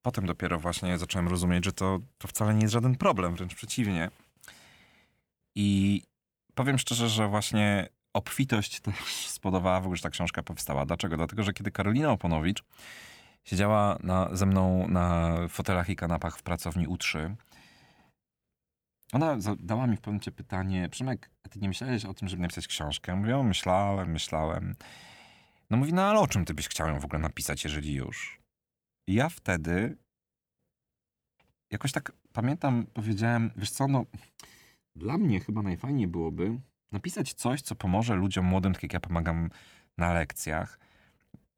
potem dopiero właśnie zacząłem rozumieć, że to, to wcale nie jest żaden problem, wręcz przeciwnie. I powiem szczerze, że właśnie obfitość to spodobała w ogóle, że ta książka powstała. Dlaczego? Dlatego, że kiedy Karolina Oponowicz Siedziała na, ze mną na fotelach i kanapach w pracowni U-3. Ona dała mi w pewnie pytanie, Przemek, ty nie myślałeś o tym, żeby napisać książkę? Ja mówiłem, myślałem, myślałem. No mówi, no ale o czym ty byś chciał ją w ogóle napisać, jeżeli już? I ja wtedy, jakoś tak pamiętam, powiedziałem, wiesz co, no, dla mnie chyba najfajniej byłoby, napisać coś, co pomoże ludziom młodym, tak jak ja pomagam na lekcjach.